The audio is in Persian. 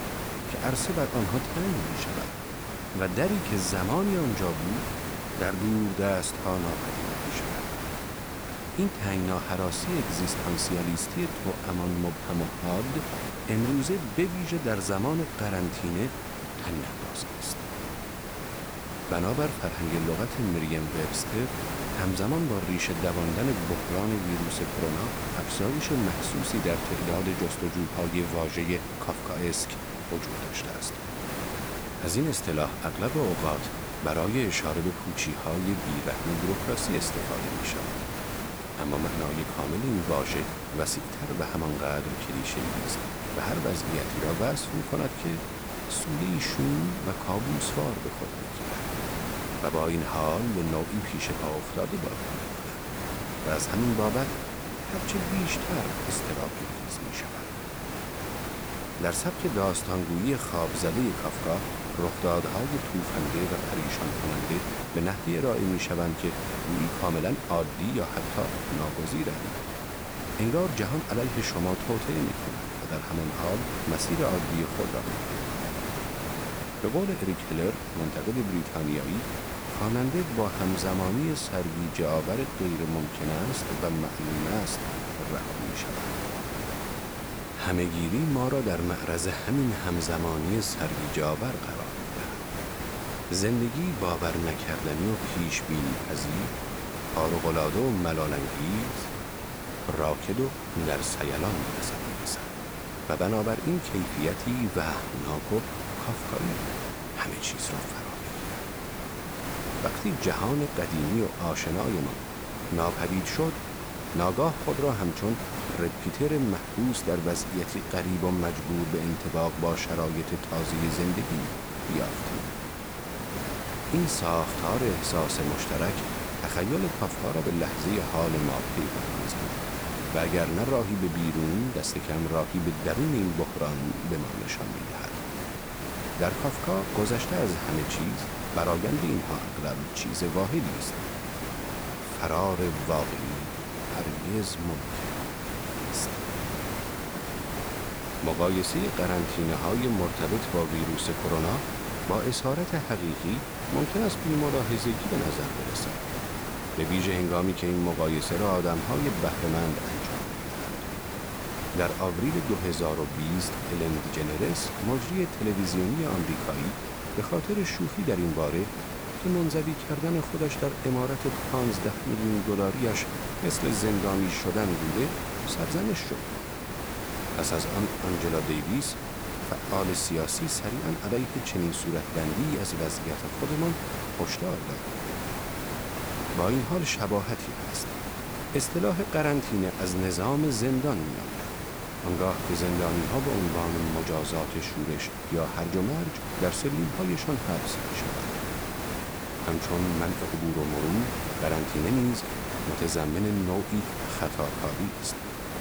که عرصه بر آنها تنگ می شود و دری که زمانی آنجا بود در دور دست ها ناپدید می شود. این تنگ ناحراسی اگزیستانسیالیستی تو امان مبهم و حاد امروزه به ویژه در زمان قرنطینه تنین انداز است. بنابر فرهنگ لغت مریم وبستر همزمان با ریش دواندن بحران ویروس کرونا افزایش محسوسی در تعداد جستجوهای واژه کافکاسک وجود داشته است. از این اصطلاح اغلب اوقات برای اشاره به پوچی های بیرحم بروکراسی استفاده می شود. اما معنای کامل این واژه وسیعتر و همانقدر کلیشه است و هر وضعیتی را وصف می کند که سویه شوم و کابوسوار به خود می گیرد. و با این حال به نوعی پیش پا افتاده باقی می ماند و از همین بابت هرچه بیشتر استراب انگیز می شود. در سبک داستانگویی خواب زده کافکا رخدادهای توفنده و پریشان کننده به نحوی ارائه می شوند که گویی کاملا عادی یا حتی ناگزیرند. انگار جهان علیه شما توطعه می کند و در همان حال مسیر عادی خود را می پیماید. به قول اریک هلر، منتقد بریتانیایی، خواننده با همزمانی سرگی غیرممکن غیر است و معلوم است رها می شود. همهگیری ما را در معرض همین همزمانی سرگیجاور قرار می دهد. زندگی باور نکردنی و پیش بینی پذیر، خارقلاده و ملالنگیز، راکد و در سیلان به نظر می رسد و بنابراین کیفیتی و و کافکایی همه چیز را فرا میگیرد. وقتی جهان قدیمی و آشنایمان ناپدید شد، ناگاه خود را همچون ردپیتر محبوس در وضعیتی قریب و مجبور به انتباق با شرایط تازه زندگی یافتیم. این ساختار احساس مشترک تخیل کافکا را به لحظه حال ما پیوند میزند و اگر نه راهی به بیرون دست کم راهی به درون این بحران به ما نشان میدهد. در کافکا گذشته از همه چیز برآیند اینها اغلب چیز واحدی است. فرار واقعی هرگز ممکن نیست. مقایسه های مرتبط با ویروس کرونا با اسارت حقیقی ممکن است بی‌ملاحظگی به نظر برسد. به ویژه هنگامی که این مقایسه را آدم های بهرمند انجام میدهند در آوریل 2020، الندی دیجنرس مجری تلویزیونی آمریکایی، به خاطر شوخی در این باره که منزوی کردن خودش در عمارت 15 میلیون دلاریش مثل زندانی شدن بوده، سرزنش شد. پس از آن آنجلا دیویس فعال سیاسی سریعا علیه چنین صورت بندی از وضعیت خودمان هشدار داد. با این حال شباهتی هست. اصطلاح قرنطینه از نظام زندان می آید. آنگاه که زندانی ها به عنوان مجازات شورش یا هرج و مرج در سلولهایشان حبس می شوند. همچون منع عبور و مرور، قرنطینه نیز متضمن نوعی خطاکاری است.